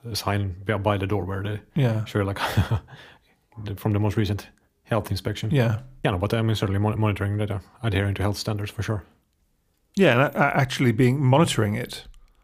sign by the door where they. Yeah. Sure. Like from the most recent health inspection. Yeah. Yeah. No, but I mean, certainly monitoring that, are adhering to health standards for sure. Yeah. And actually being monitoring it.